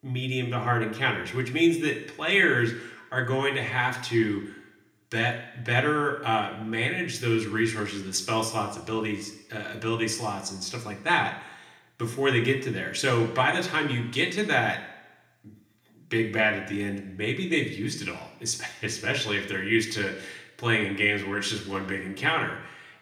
medium to hard encounters, which means that players are going to have to bet, better uh, manage those resources, the spell slots, abilities, uh, ability slots, and stuff like that before they get to there. So by the time you get to that big bad at the end, maybe they've used it all, especially if they're used to playing in games where it's just one big encounter.